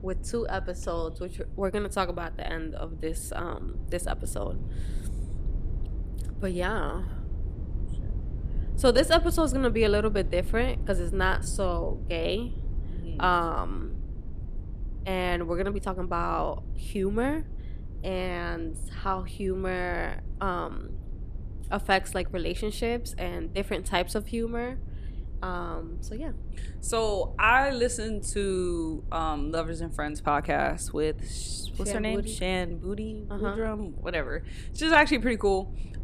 with two episodes, which we're gonna talk about at the end of this um, this episode, but yeah, Shit. so this episode is gonna be a little bit different because it's not so gay, mm-hmm. um, and we're gonna be talking about humor and how humor um, affects like relationships and different types of humor. Um, so yeah, so I listen to, um, lovers and friends podcast with sh- what's Shan her booty? name? Shan booty, uh-huh. Boodrum, whatever. She's actually pretty cool.